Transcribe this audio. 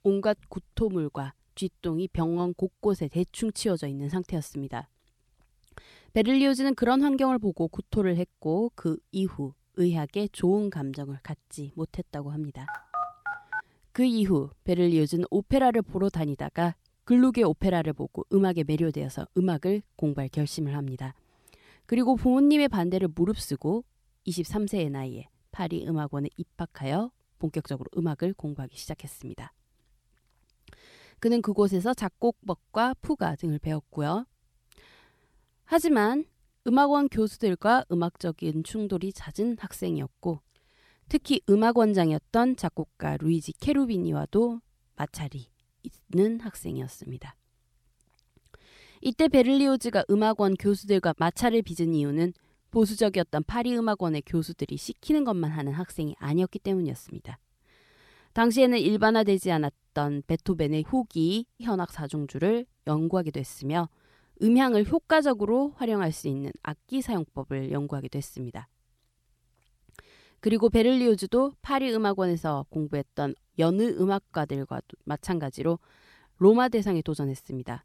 온갖 구토물과 쥐똥이 병원 곳곳에 대충 치워져 있는 상태였습니다. 베를리오즈는 그런 환경을 보고 구토를 했고 그 이후 의학에 좋은 감정을 갖지 못했다고 합니다. 그 이후 베를리오즈는 오페라를 보러 다니다가 글루크의 오페라를 보고 음악에 매료되어서 음악을 공부할 결심을 합니다. 그리고 부모님의 반대를 무릅쓰고 23세의 나이에 파리음악원에 입학하여 본격적으로 음악을 공부하기 시작했습니다. 그는 그곳에서 작곡법과 푸가 등을 배웠고요. 하지만 음악원 교수들과 음악적인 충돌이 잦은 학생이었고 특히 음악원장이었던 작곡가 루이지 케루비니와도 마찰이 있는 학생이었습니다. 이때 베를리오즈가 음악원 교수들과 마찰을 빚은 이유는 보수적이었던 파리 음악원의 교수들이 시키는 것만 하는 학생이 아니었기 때문이었습니다. 당시에는 일반화되지 않았던 베토벤의 후기 현악 사종주를 연구하기도 했으며 음향을 효과적으로 활용할 수 있는 악기 사용법을 연구하기도 했습니다. 그리고 베를리오즈도 파리 음악원에서 공부했던 연의 음악가들과 마찬가지로 로마 대상에 도전했습니다.